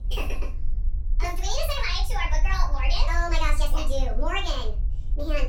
um, um do we need to say hi to our book girl Morgan oh my gosh yes yeah. we do Morgan man